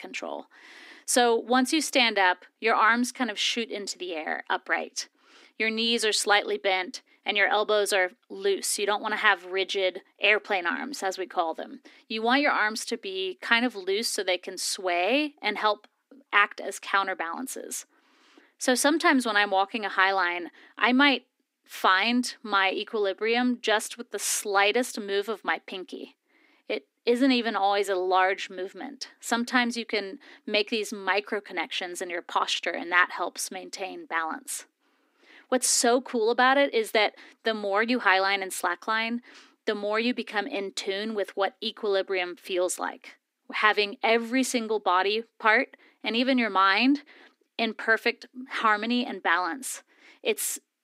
so once you stand up your arms kind of shoot into the air upright your knees are slightly bent and your elbows are loose you don't want to have rigid airplane arms as we call them you want your arms to be kind of loose so they can sway and help act as counterbalances so sometimes when i'm walking a high line i might find my equilibrium just with the slightest move of my pinky it isn't even always a large movement sometimes you can make these micro connections in your posture and that helps maintain balance what's so cool about it is that the more you highline and slackline the more you become in tune with what equilibrium feels like having every single body part and even your mind in perfect harmony and balance. It's